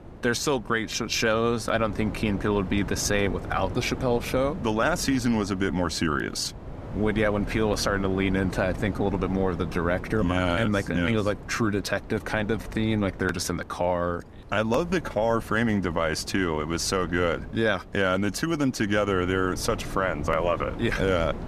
they're still great sh- shows. I don't think Keen Peel would be the same without the Chappelle show. The last season was a bit more serious. When yeah, when Peele was starting to lean into, I think a little bit more of the director, and yeah, like it's, it was like true detective kind of theme. Like they're just in the car. I love the car framing device too. It was so good. Yeah, yeah. And the two of them together, they're such friends. I love it. Yeah, yeah